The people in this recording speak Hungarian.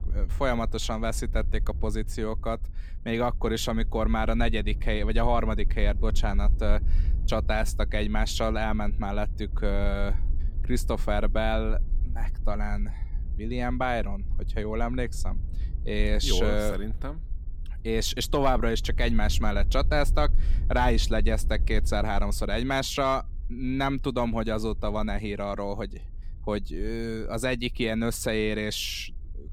Folyamatosan veszítették a pozíciókat, még akkor is, amikor már a negyedik hely, vagy a harmadik helyért, bocsánat, csatáztak egymással, elment mellettük Christopher Bell, meg talán William Byron, hogyha jól emlékszem. És jól, szerintem. És, és továbbra is csak egymás mellett csatáztak, rá is legyeztek kétszer-háromszor egymásra, nem tudom, hogy azóta van-e hír arról, hogy, hogy az egyik ilyen összeérés